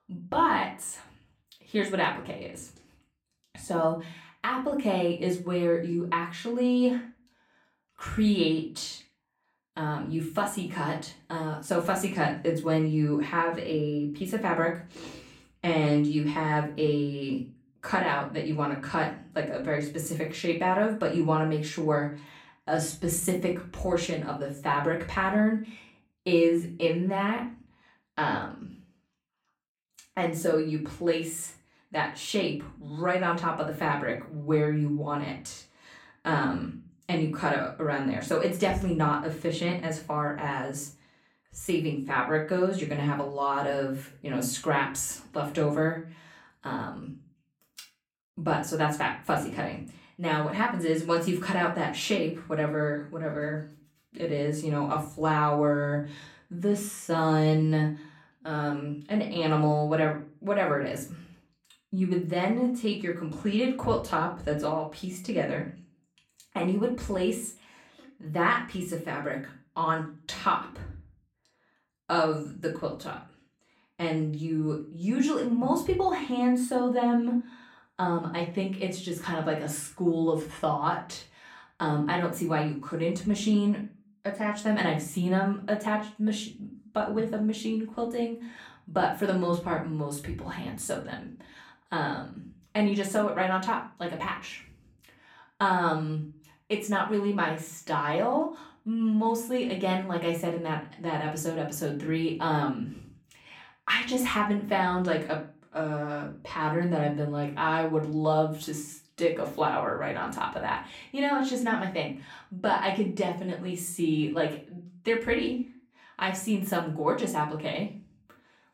But here's what applique is so, applique is where you actually create, um, you fussy cut. Uh, so, fussy cut is when you have a piece of fabric and you have a Cut out that you want to cut like a very specific shape out of, but you want to make sure a specific portion of the fabric pattern is in that. Um, and so you place that shape right on top of the fabric where you want it um, and you cut it around there. So it's definitely not efficient as far as saving fabric goes. You're going to have a lot of, you know, scraps left over. Um, but so that's fat, fussy cutting. Now what happens is once you've cut out that shape, whatever whatever it is, you know, a flower, the sun, um, an animal, whatever whatever it is, you would then take your completed quilt top that's all pieced together, and you would place that piece of fabric on top of the quilt top, and you usually most people hand sew them. Um, I think it's just kind of like a school of thought. Um, I don't see why you couldn't machine attach them, and I've seen them attached, mach- but with a machine quilting. But for the most part, most people hand sew them, um, and you just sew it right on top like a patch. Um, it's not really my style. Mostly, again, like I said in that that episode, episode three, um, I just haven't found like a a uh, pattern that I've been like I would love to stick a flower right on top of that. You know, it's just not my thing. But I could definitely see like they're pretty. I've seen some gorgeous appliqué.